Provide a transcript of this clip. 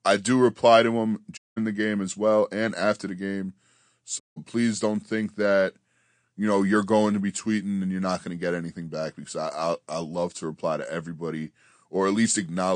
I do reply to them during the game as well and after the game. So please don't think that, you know, you're going to be tweeting and you're not going to get anything back because I, I, I love to reply to everybody or at least